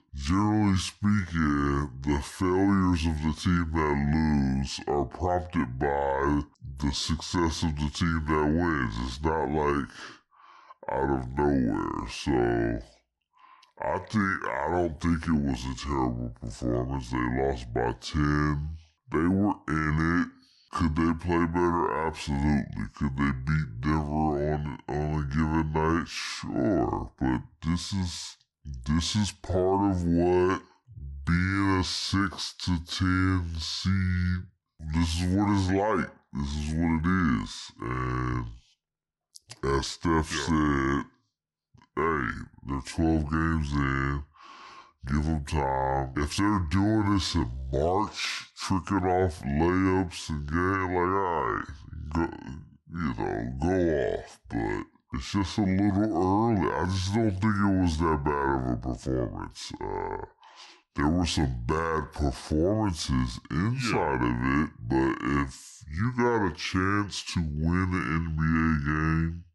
generally speaking, the failures of the team that lose are prompted by the success of the team that wins. It's not like out of nowhere. So I think, I don't think it was a terrible performance. They lost by 10. They were in it. Could they play better? Absolutely. Could they beat Denver on, on a given night? Sure. But this is, this is part of what being a six to 10 seed. This is what it's like. This is what it is. And as Steph yeah. said, Hey, they're 12 games in. Give them time. If they're doing this in March, tricking off layups and game, like, all right, go, you know, go off, but it's just a little early. I just don't think it was that bad of a performance. Uh, there were some bad performances inside yeah. of it, but if you got a chance to win an NBA game